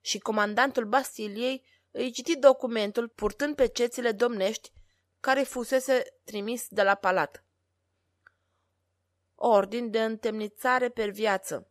și comandantul Bastiliei îi citi documentul purtând pe cețile domnești care fusese trimis de la palat. Ordin de întemnițare pe viață